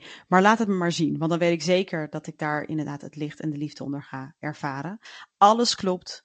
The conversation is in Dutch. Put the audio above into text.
Maar laat het me maar zien. Want dan weet ik zeker dat ik daar inderdaad het licht en de liefde onder ga ervaren. Alles klopt.